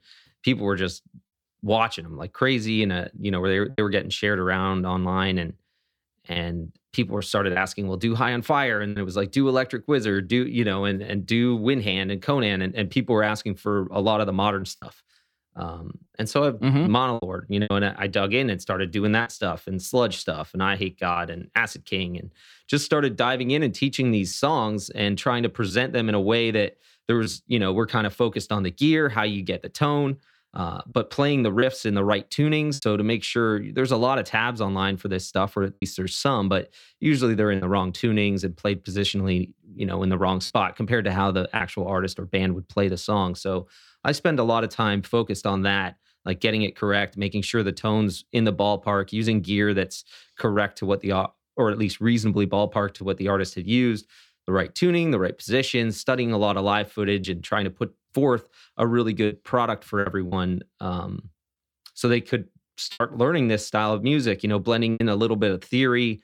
people were just, watching them like crazy and a you know where they, they were getting shared around online and and people were started asking well do high on fire and then it was like do electric wizard do you know and and do wind hand and Conan and, and people were asking for a lot of the modern stuff um and so i've mm-hmm. Monolord, you know and I dug in and started doing that stuff and sludge stuff and I hate God and acid King and just started diving in and teaching these songs and trying to present them in a way that there was you know we're kind of focused on the gear how you get the tone. Uh, but playing the riffs in the right tunings so to make sure there's a lot of tabs online for this stuff or at least there's some but usually they're in the wrong tunings and played positionally you know in the wrong spot compared to how the actual artist or band would play the song so i spend a lot of time focused on that like getting it correct making sure the tones in the ballpark using gear that's correct to what the or at least reasonably ballpark to what the artist had used the right tuning the right positions studying a lot of live footage and trying to put fourth a really good product for everyone um, so they could start learning this style of music you know blending in a little bit of theory